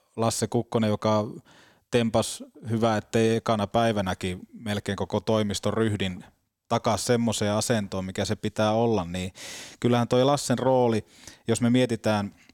Lasse Kukkonen, joka tempas hyvä, ettei ekana päivänäkin melkein koko toimiston ryhdin takaa semmoiseen asentoon, mikä se pitää olla, niin kyllähän toi Lassen rooli, jos me mietitään